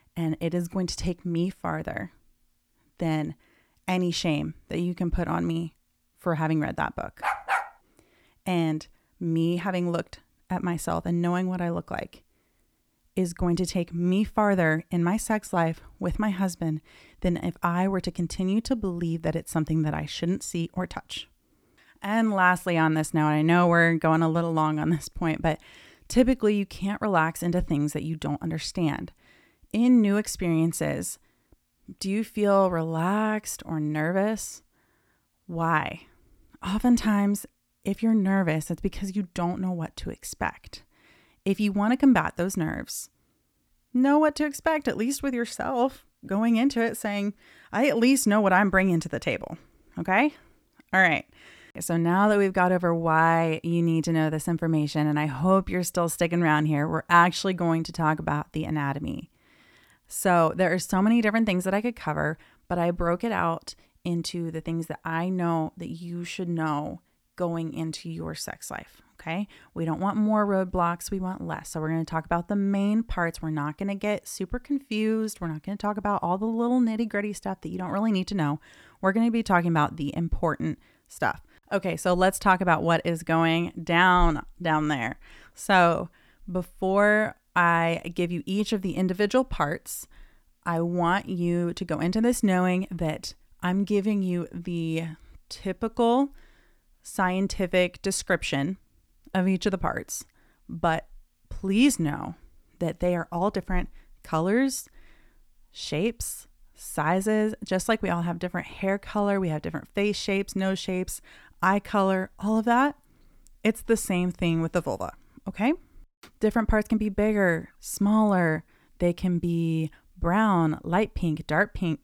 And it is going to take me farther than any shame that you can put on me for having read that book. And me having looked at myself and knowing what I look like is going to take me farther in my sex life with my husband than if I were to continue to believe that it's something that I shouldn't see or touch. And lastly, on this note, I know we're going a little long on this point, but typically you can't relax into things that you don't understand. In new experiences, do you feel relaxed or nervous? Why? Oftentimes, if you're nervous, it's because you don't know what to expect. If you want to combat those nerves, know what to expect, at least with yourself going into it saying, I at least know what I'm bringing to the table. Okay? All right. So, now that we've got over why you need to know this information, and I hope you're still sticking around here, we're actually going to talk about the anatomy. So, there are so many different things that I could cover, but I broke it out into the things that I know that you should know going into your sex life, okay? We don't want more roadblocks, we want less. So, we're going to talk about the main parts. We're not going to get super confused. We're not going to talk about all the little nitty gritty stuff that you don't really need to know. We're going to be talking about the important stuff. Okay, so let's talk about what is going down down there. So, before I give you each of the individual parts, I want you to go into this knowing that I'm giving you the typical scientific description of each of the parts. But please know that they are all different colors, shapes, sizes. Just like we all have different hair color, we have different face shapes, nose shapes. Eye color, all of that, it's the same thing with the vulva, okay? Different parts can be bigger, smaller, they can be brown, light pink, dark